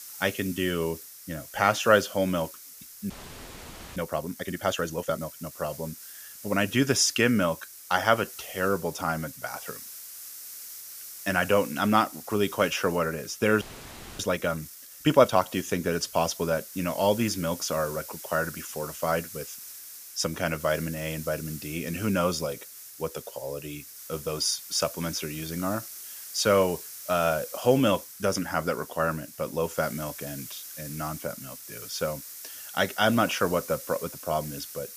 I can do you know pasteurized whole milk, no problem. I can do pasteurized low fat milk, no problem. But when I do the skim milk, I have a terrible time at the bathroom, and I don't. I'm not really quite sure what it is. There's like, um, people I've talked to think that it's possible that you know all these milks are required to be fortified with some kind of vitamin A and vitamin D, and who knows like what the quality of those supplements they're using are. So, uh, whole milk doesn't have that requirement, but low-fat milk and and non-fat milk do. So. I, I'm not sure what the what the problem is, but